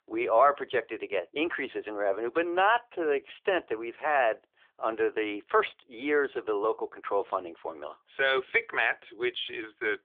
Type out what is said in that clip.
We are projected to get increases in revenue, but not to the extent that we've had under the first years of the local control funding formula. So, FICMAT, which is the